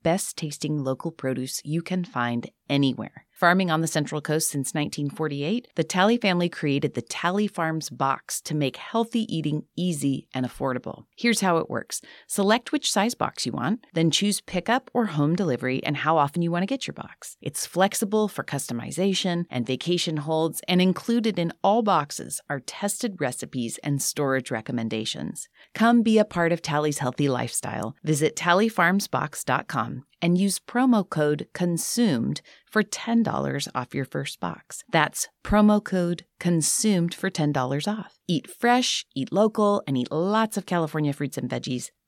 best tasting local produce you can find anywhere farming on the central coast since 1948 the tally family created the tally farms box to make healthy eating easy and affordable here's how it works select which size box you want then choose pickup or home delivery and how often you want to get your box it's flexible for customization and vacation holds and included in all boxes are tested recipes and storage recommendations come be a part of tally's healthy lifestyle visit tallyfarmsbox.com and use promo code CONSUMED for $10 off your first box. That's promo code CONSUMED for $10 off. Eat fresh, eat local, and eat lots of California fruits and veggies